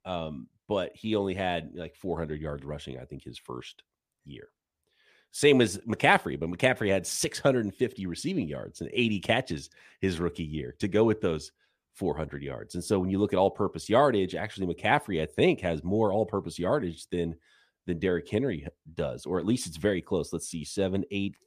but he only had like 400 yards rushing. I think his first year, same as McCaffrey. But McCaffrey had 650 receiving yards and 80 catches his rookie year to go with those 400 yards. And so when you look at all-purpose yardage, actually McCaffrey I think has more all-purpose yardage than than Derrick Henry does, or at least it's very close. Let's see seven, eight